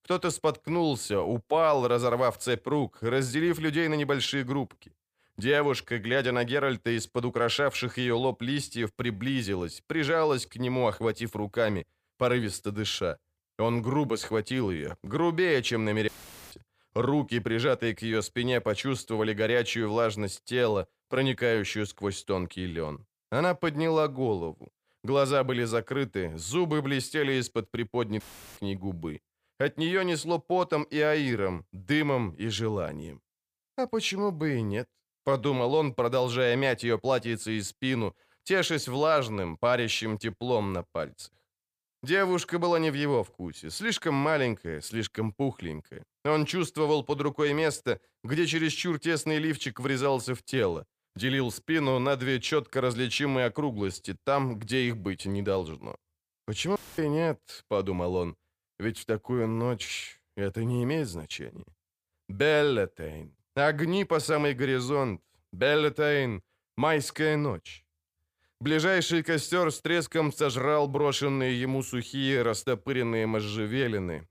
кто-то споткнулся, упал, разорвав цепь рук, разделив людей на небольшие группки. Девушка, глядя на Геральта из-под украшавших ее лоб листьев, приблизилась, прижалась к нему, охватив руками, порывисто дыша. Он грубо схватил ее, грубее, чем намеревался. Руки, прижатые к ее спине, почувствовали горячую влажность тела, проникающую сквозь тонкий лен. Она подняла голову. Глаза были закрыты, зубы блестели из-под приподнятой верхней губы. От нее несло потом и аиром, дымом и желанием. «А почему бы и нет?» — подумал он, продолжая мять ее платьице и спину, тешись влажным, парящим теплом на пальцах. Девушка была не в его вкусе, слишком маленькая, слишком пухленькая. Он чувствовал под рукой место, где чересчур тесный лифчик врезался в тело, делил спину на две четко различимые округлости, там, где их быть не должно. «Почему и нет?» — подумал он. Ведь в такую ночь это не имеет значения. Беллетейн. Огни по самый горизонт. Беллетейн. Майская ночь. Ближайший костер с треском сожрал брошенные ему сухие растопыренные можжевелины,